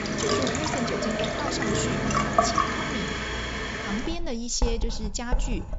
九十五 percent 酒精再倒上去，清空你旁边的一些就是家具